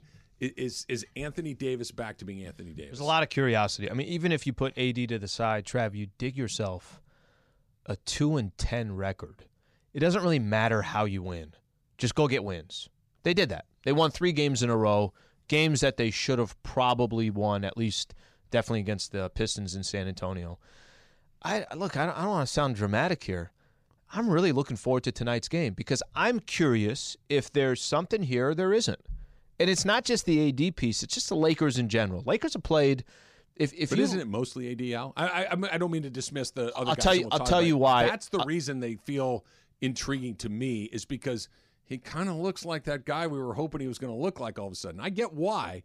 is is Anthony Davis back to being Anthony Davis. There's a lot of curiosity. I mean even if you put AD to the side, Trav you dig yourself a 2 and 10 record. It doesn't really matter how you win. Just go get wins. They did that. They won 3 games in a row, games that they should have probably won at least definitely against the Pistons in San Antonio. I look, I don't, I don't want to sound dramatic here. I'm really looking forward to tonight's game because I'm curious if there's something here, there isn't. And it's not just the AD piece; it's just the Lakers in general. Lakers have played. If, if but he, isn't it mostly AD, I, I I don't mean to dismiss the other. I'll tell I'll tell you, so we'll I'll tell you why. That's the reason they feel intriguing to me is because he kind of looks like that guy we were hoping he was going to look like. All of a sudden, I get why.